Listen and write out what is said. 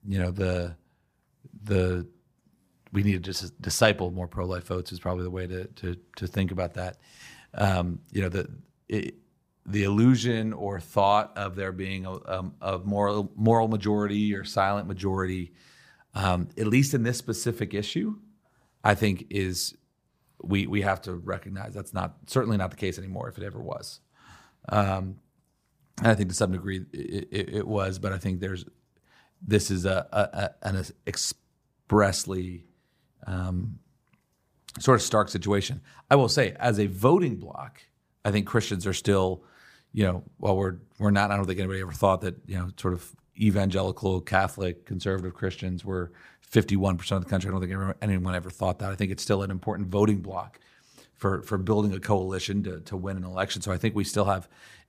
you know the the we need to just dis- disciple more pro life votes is probably the way to to to think about that um you know the it, the illusion or thought of there being a, a a moral moral majority or silent majority um at least in this specific issue i think is we we have to recognize that's not certainly not the case anymore if it ever was um and I think to some degree it, it, it was, but I think there's this is a, a, a an expressly um, sort of stark situation. I will say, as a voting block, I think Christians are still, you know, while well, we're, we're not, I don't think anybody ever thought that, you know, sort of evangelical, Catholic, conservative Christians were 51% of the country. I don't think anyone ever thought that. I think it's still an important voting block for, for building a coalition to to win an election. So I think we still have.